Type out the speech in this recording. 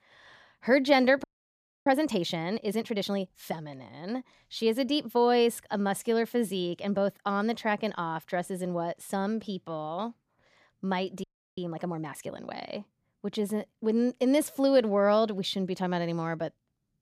Her gender presentation isn't traditionally feminine. She has a deep voice, a muscular physique, and both on the track and off dresses in what some people might deem like a more masculine way, which isn't when, in this fluid world, we shouldn't be talking about it anymore, but